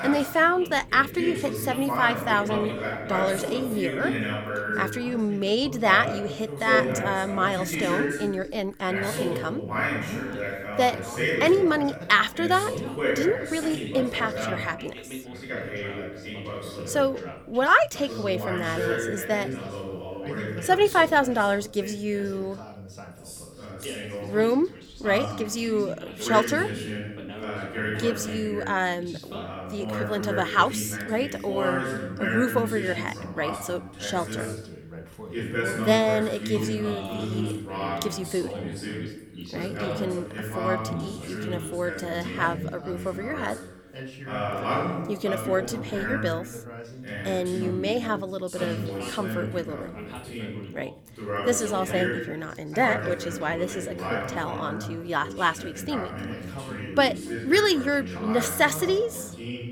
And they found that after you hit $75,000 a year, after you made that, you hit that uh, milestone in your in- annual income. that any money after that didn't really impact your happiness. So what I take away from that is is that $75,000 gives you room, right gives you shelter gives you um the equivalent of a house right or a roof over your head right so shelter then it gives you the gives you food right you can afford to eat you can afford to have a roof over your head you can afford to pay your bills and you may have a little bit of comfort wiggle room right this is all saying if you're not in debt, which is why this is a tell onto last week's theme week. But really, your necessities